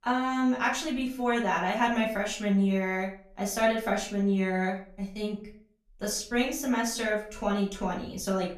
Um. Actually, before that, I had my freshman year. I started freshman year. I think the spring semester of twenty twenty. So like